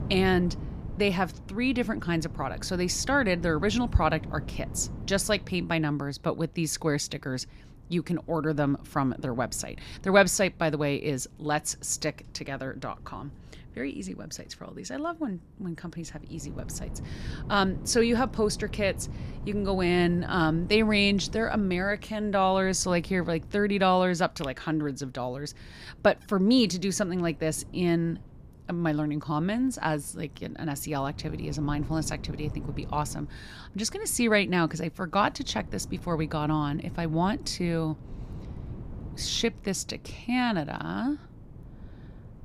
and they have three different kinds of products so they started their original product are kits just like paint by numbers but with these square stickers you can order them from their website. Their website, by the way, is let'ssticktogether.com. Very easy websites for all these. I love when when companies have easy websites. Um, so you have poster kits. You can go in. Um, they range. They're American dollars. So like here, for like thirty dollars up to like hundreds of dollars. But for me to do something like this in my learning commons as like an, an sel activity as a mindfulness activity i think would be awesome i'm just going to see right now because i forgot to check this before we got on if i want to ship this to canada